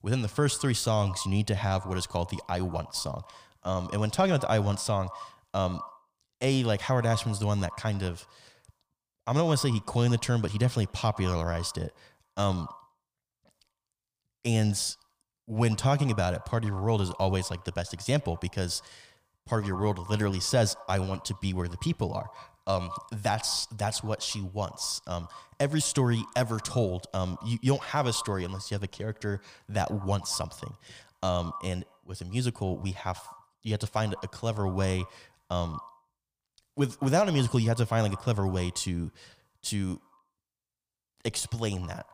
within the first three songs, you need to have what is called the I Want song. Um, and when talking about the I Want song, um A like Howard Ashman's the one that kind of I'm not wanna say he coined the term, but he definitely popularized it. Um and when talking about it, part of your world is always like the best example because part of your world literally says, I want to be where the people are. Um that's that's what she wants. Um every story ever told, um, you, you don't have a story unless you have a character that wants something. Um and with a musical, we have you have to find a clever way. Um with without a musical, you have to find like a clever way to to explain that.